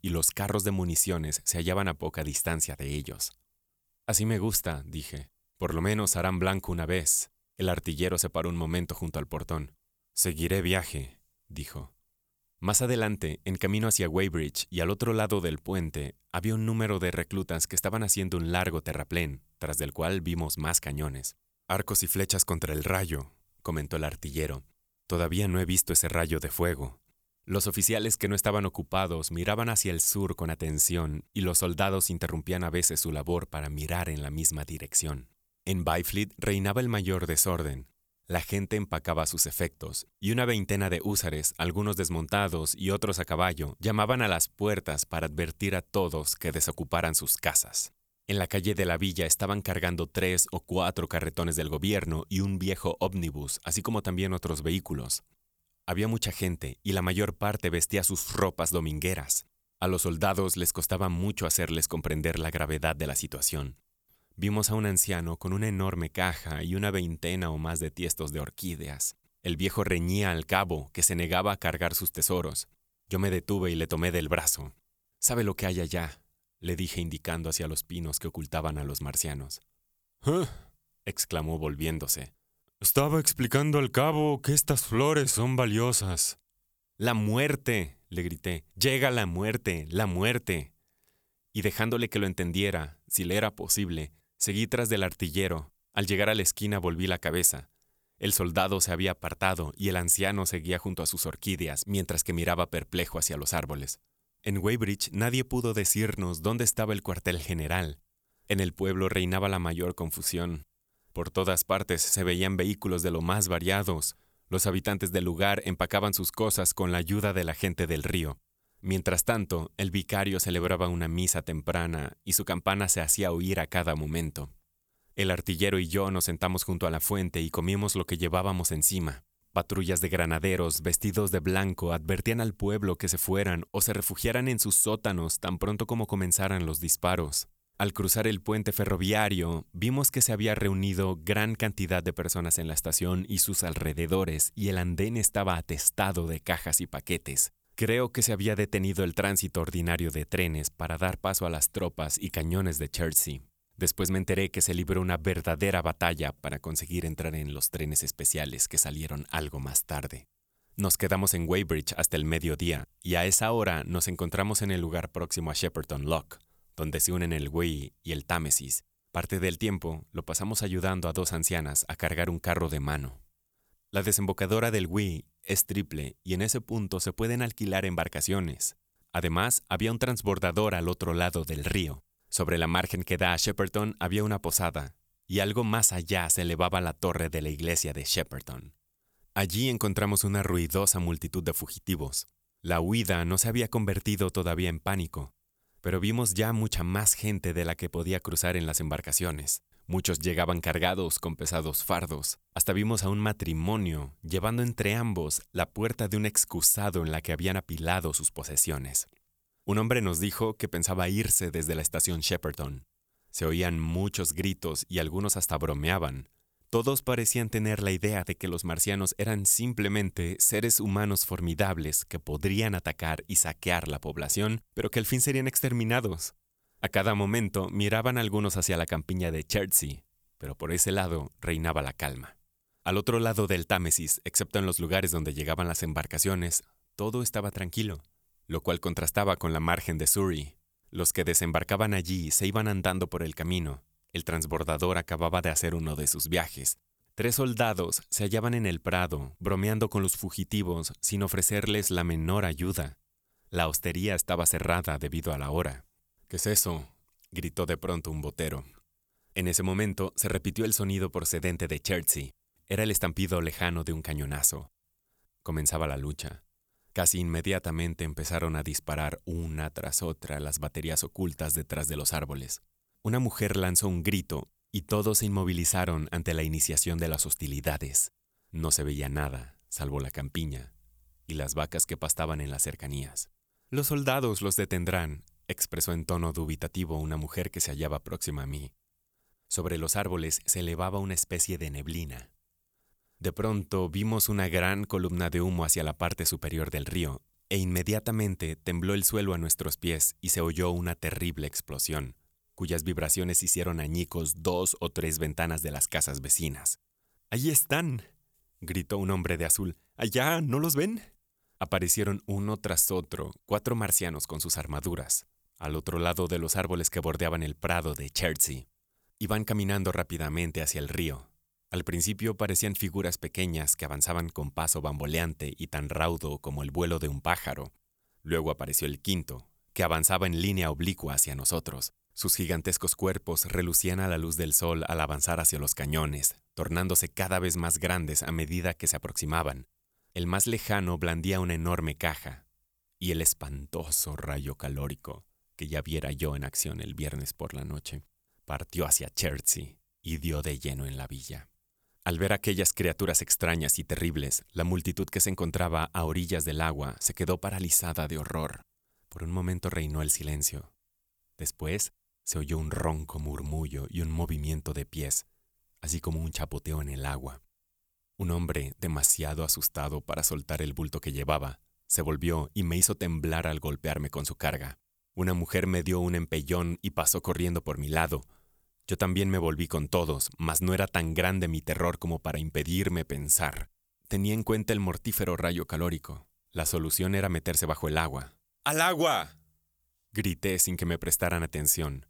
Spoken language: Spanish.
y los carros de municiones se hallaban a poca distancia de ellos. Así me gusta, dije. Por lo menos harán blanco una vez. El artillero se paró un momento junto al portón. Seguiré viaje, dijo. Más adelante, en camino hacia Weybridge y al otro lado del puente, había un número de reclutas que estaban haciendo un largo terraplén, tras del cual vimos más cañones. Arcos y flechas contra el rayo, comentó el artillero. Todavía no he visto ese rayo de fuego. Los oficiales que no estaban ocupados miraban hacia el sur con atención y los soldados interrumpían a veces su labor para mirar en la misma dirección. En Byfleet reinaba el mayor desorden. La gente empacaba sus efectos, y una veintena de húsares, algunos desmontados y otros a caballo, llamaban a las puertas para advertir a todos que desocuparan sus casas. En la calle de la villa estaban cargando tres o cuatro carretones del gobierno y un viejo ómnibus, así como también otros vehículos. Había mucha gente, y la mayor parte vestía sus ropas domingueras. A los soldados les costaba mucho hacerles comprender la gravedad de la situación. Vimos a un anciano con una enorme caja y una veintena o más de tiestos de orquídeas. El viejo reñía al cabo, que se negaba a cargar sus tesoros. Yo me detuve y le tomé del brazo. ¿Sabe lo que hay allá? le dije, indicando hacia los pinos que ocultaban a los marcianos. ¡Huh! ¿Eh? exclamó volviéndose. Estaba explicando al cabo que estas flores son valiosas. ¡La muerte! le grité. ¡Llega la muerte! ¡La muerte! Y dejándole que lo entendiera, si le era posible, Seguí tras del artillero. Al llegar a la esquina volví la cabeza. El soldado se había apartado y el anciano seguía junto a sus orquídeas, mientras que miraba perplejo hacia los árboles. En Weybridge nadie pudo decirnos dónde estaba el cuartel general. En el pueblo reinaba la mayor confusión. Por todas partes se veían vehículos de lo más variados. Los habitantes del lugar empacaban sus cosas con la ayuda de la gente del río. Mientras tanto, el vicario celebraba una misa temprana y su campana se hacía oír a cada momento. El artillero y yo nos sentamos junto a la fuente y comimos lo que llevábamos encima. Patrullas de granaderos vestidos de blanco advertían al pueblo que se fueran o se refugiaran en sus sótanos tan pronto como comenzaran los disparos. Al cruzar el puente ferroviario vimos que se había reunido gran cantidad de personas en la estación y sus alrededores y el andén estaba atestado de cajas y paquetes. Creo que se había detenido el tránsito ordinario de trenes para dar paso a las tropas y cañones de Chelsea. Después me enteré que se libró una verdadera batalla para conseguir entrar en los trenes especiales que salieron algo más tarde. Nos quedamos en Weybridge hasta el mediodía y a esa hora nos encontramos en el lugar próximo a Shepperton Lock, donde se unen el Wii y el Támesis. Parte del tiempo lo pasamos ayudando a dos ancianas a cargar un carro de mano. La desembocadora del Wii es triple y en ese punto se pueden alquilar embarcaciones. Además, había un transbordador al otro lado del río. Sobre la margen que da a Shepperton había una posada, y algo más allá se elevaba la torre de la iglesia de Shepperton. Allí encontramos una ruidosa multitud de fugitivos. La huida no se había convertido todavía en pánico, pero vimos ya mucha más gente de la que podía cruzar en las embarcaciones. Muchos llegaban cargados con pesados fardos. Hasta vimos a un matrimonio llevando entre ambos la puerta de un excusado en la que habían apilado sus posesiones. Un hombre nos dijo que pensaba irse desde la estación Shepperton. Se oían muchos gritos y algunos hasta bromeaban. Todos parecían tener la idea de que los marcianos eran simplemente seres humanos formidables que podrían atacar y saquear la población, pero que al fin serían exterminados. A cada momento miraban algunos hacia la campiña de Chertsey, pero por ese lado reinaba la calma. Al otro lado del Támesis, excepto en los lugares donde llegaban las embarcaciones, todo estaba tranquilo, lo cual contrastaba con la margen de Surrey. Los que desembarcaban allí se iban andando por el camino. El transbordador acababa de hacer uno de sus viajes. Tres soldados se hallaban en el prado, bromeando con los fugitivos sin ofrecerles la menor ayuda. La hostería estaba cerrada debido a la hora. ¿Qué es eso? gritó de pronto un botero. En ese momento se repitió el sonido procedente de Chertsey. Era el estampido lejano de un cañonazo. Comenzaba la lucha. Casi inmediatamente empezaron a disparar una tras otra las baterías ocultas detrás de los árboles. Una mujer lanzó un grito y todos se inmovilizaron ante la iniciación de las hostilidades. No se veía nada, salvo la campiña y las vacas que pastaban en las cercanías. Los soldados los detendrán expresó en tono dubitativo una mujer que se hallaba próxima a mí. Sobre los árboles se elevaba una especie de neblina. De pronto vimos una gran columna de humo hacia la parte superior del río, e inmediatamente tembló el suelo a nuestros pies y se oyó una terrible explosión, cuyas vibraciones hicieron añicos dos o tres ventanas de las casas vecinas. Ahí están, gritó un hombre de azul. Allá, ¿no los ven? Aparecieron uno tras otro cuatro marcianos con sus armaduras al otro lado de los árboles que bordeaban el prado de Chertsey. Iban caminando rápidamente hacia el río. Al principio parecían figuras pequeñas que avanzaban con paso bamboleante y tan raudo como el vuelo de un pájaro. Luego apareció el quinto, que avanzaba en línea oblicua hacia nosotros. Sus gigantescos cuerpos relucían a la luz del sol al avanzar hacia los cañones, tornándose cada vez más grandes a medida que se aproximaban. El más lejano blandía una enorme caja, y el espantoso rayo calórico que ya viera yo en acción el viernes por la noche, partió hacia Chertsey y dio de lleno en la villa. Al ver aquellas criaturas extrañas y terribles, la multitud que se encontraba a orillas del agua se quedó paralizada de horror. Por un momento reinó el silencio. Después se oyó un ronco murmullo y un movimiento de pies, así como un chapoteo en el agua. Un hombre, demasiado asustado para soltar el bulto que llevaba, se volvió y me hizo temblar al golpearme con su carga. Una mujer me dio un empellón y pasó corriendo por mi lado. Yo también me volví con todos, mas no era tan grande mi terror como para impedirme pensar. Tenía en cuenta el mortífero rayo calórico. La solución era meterse bajo el agua. ¡Al agua! grité sin que me prestaran atención.